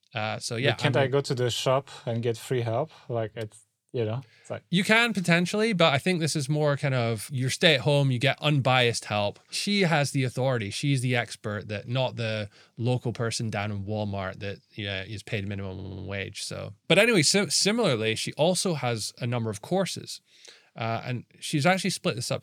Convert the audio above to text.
uh, so yeah but can't I'm, I go to the shop and get free help like it's you know, sorry. you can potentially, but I think this is more kind of your stay at home. You get unbiased help. She has the authority. She's the expert that, not the local person down in Walmart that yeah is paid minimum wage. So, but anyway, so similarly, she also has a number of courses, uh, and she's actually split this up